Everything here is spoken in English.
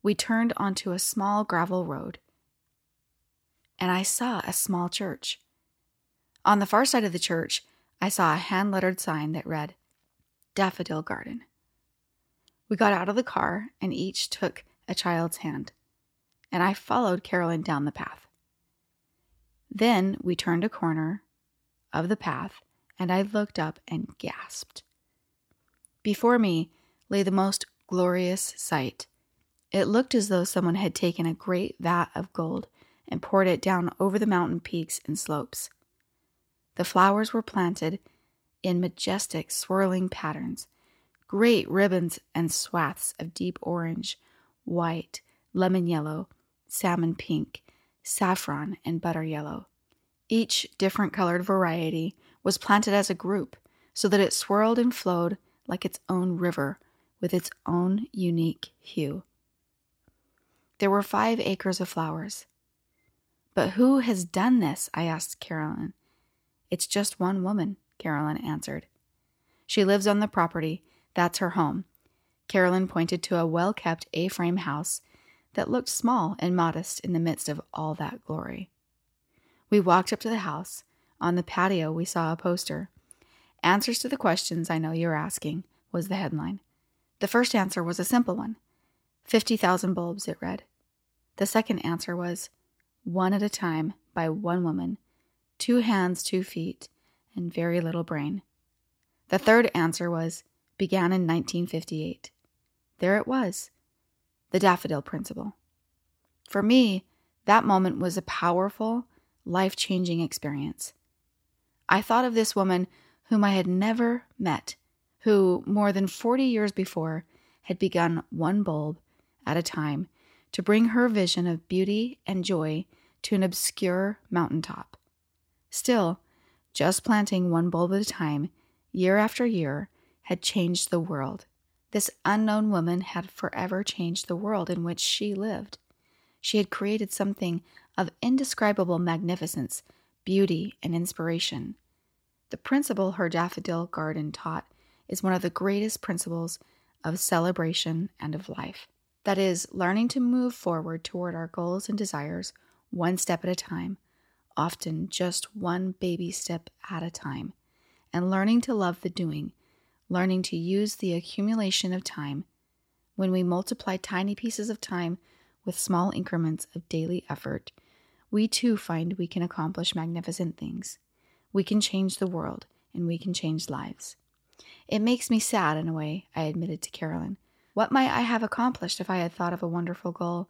we turned onto a small gravel road, and I saw a small church. On the far side of the church, I saw a hand lettered sign that read, Daffodil Garden. We got out of the car and each took a child's hand, and I followed Carolyn down the path. Then we turned a corner of the path, and I looked up and gasped. Before me lay the most Glorious sight. It looked as though someone had taken a great vat of gold and poured it down over the mountain peaks and slopes. The flowers were planted in majestic, swirling patterns great ribbons and swaths of deep orange, white, lemon yellow, salmon pink, saffron, and butter yellow. Each different colored variety was planted as a group, so that it swirled and flowed like its own river. With its own unique hue. There were five acres of flowers. But who has done this? I asked Carolyn. It's just one woman, Carolyn answered. She lives on the property. That's her home. Carolyn pointed to a well kept A frame house that looked small and modest in the midst of all that glory. We walked up to the house. On the patio, we saw a poster. Answers to the questions I know you're asking was the headline. The first answer was a simple one 50,000 bulbs, it read. The second answer was one at a time by one woman, two hands, two feet, and very little brain. The third answer was began in 1958. There it was the daffodil principle. For me, that moment was a powerful, life changing experience. I thought of this woman whom I had never met. Who, more than forty years before, had begun one bulb at a time to bring her vision of beauty and joy to an obscure mountaintop. Still, just planting one bulb at a time, year after year, had changed the world. This unknown woman had forever changed the world in which she lived. She had created something of indescribable magnificence, beauty, and inspiration. The principle her daffodil garden taught is one of the greatest principles of celebration and of life that is learning to move forward toward our goals and desires one step at a time often just one baby step at a time and learning to love the doing learning to use the accumulation of time when we multiply tiny pieces of time with small increments of daily effort we too find we can accomplish magnificent things we can change the world and we can change lives it makes me sad in a way, I admitted to Carolyn. What might I have accomplished if I had thought of a wonderful goal